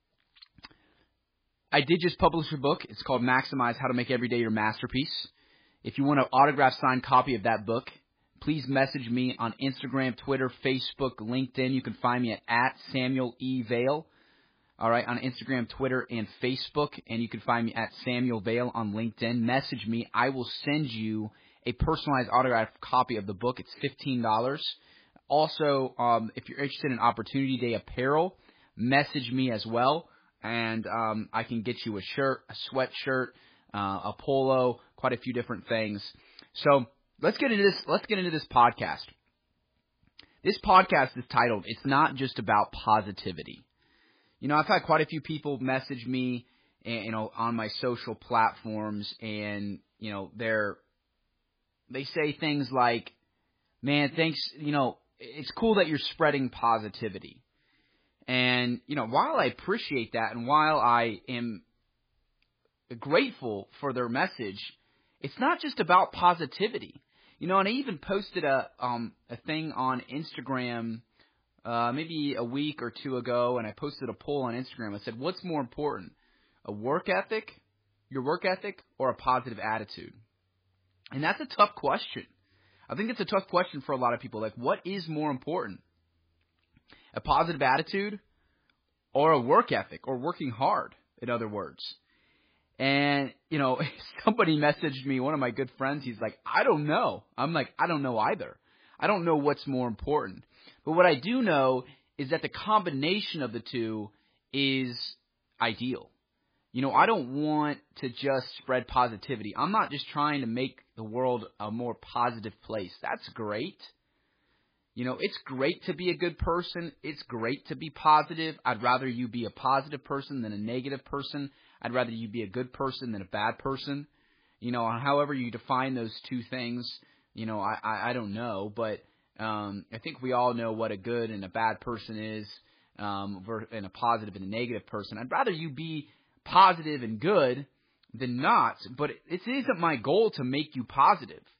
I did just publish a book. It's called Maximize How to Make Everyday Your Masterpiece. If you want an autographed signed copy of that book, please message me on Instagram, Twitter, Facebook, LinkedIn. You can find me at, at Samuel E. Vale. All right, on Instagram, Twitter, and Facebook, and you can find me at Samuel Vale on LinkedIn. Message me; I will send you a personalized autographed copy of the book. It's fifteen dollars. Also, um, if you're interested in Opportunity Day apparel, message me as well, and um, I can get you a shirt, a sweatshirt, uh, a polo—quite a few different things. So let's get into this. Let's get into this podcast. This podcast is titled "It's Not Just About Positivity." You know, I've had quite a few people message me, you know, on my social platforms, and you know, they they say things like, "Man, thanks." You know, it's cool that you're spreading positivity, and you know, while I appreciate that, and while I am grateful for their message, it's not just about positivity, you know. And I even posted a um a thing on Instagram. Uh, Maybe a week or two ago, and I posted a poll on Instagram. I said, What's more important, a work ethic, your work ethic, or a positive attitude? And that's a tough question. I think it's a tough question for a lot of people. Like, what is more important, a positive attitude or a work ethic, or working hard, in other words? And, you know, somebody messaged me, one of my good friends, he's like, I don't know. I'm like, I don't know either. I don't know what's more important. But what I do know is that the combination of the two is ideal. You know, I don't want to just spread positivity. I'm not just trying to make the world a more positive place. That's great. You know, it's great to be a good person, it's great to be positive. I'd rather you be a positive person than a negative person. I'd rather you be a good person than a bad person. You know, however you define those two things. You know, I, I I don't know, but um, I think we all know what a good and a bad person is, um, and in a positive and a negative person. I'd rather you be positive and good than not. But it, it isn't my goal to make you positive.